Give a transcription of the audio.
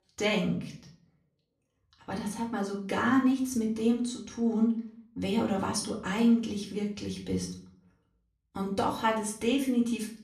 denkt. Aber das hat mal so gar nichts mit dem zu tun, Wer oder was du eigentlich wirklich bist. Und doch hat es definitiv